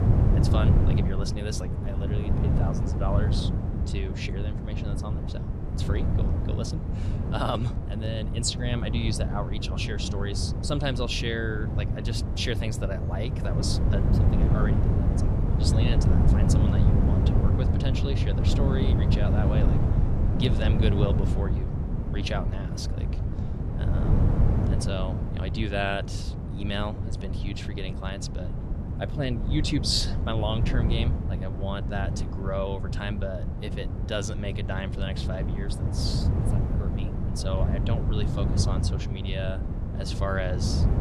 It's fun. Like if you're listening to this, like I literally get paid thousands of dollars. To share the information that's on there, so it's free. Go, go listen. um And then Instagram, I do use that outreach. I'll share stories. Sometimes I'll share like I just share things that I like. That was a, something I already did, and it's like we'll just lean into that. Find someone that you want to work with potentially. Share their story. Reach out that way. Like, give them goodwill before you reach out and ask. Like, um and so you know, I do that. Email has been huge for getting clients, but. I plan YouTube's my long-term game. Like I want that to grow over time, but if it doesn't make a dime for the next five years, that's it's not gonna hurt me. And so I don't really focus on social media as far as